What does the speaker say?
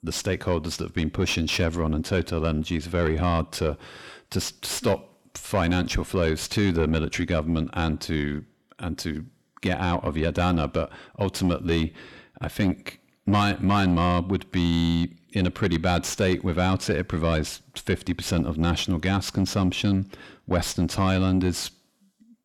the stakeholders that have been pushing Chevron and total energy it's very hard to, to stop financial flows to the military government and to, and to get out of Yadana, but ultimately I think Myanmar would be in a pretty bad state without it. It provides 50% of national gas consumption. Western Thailand is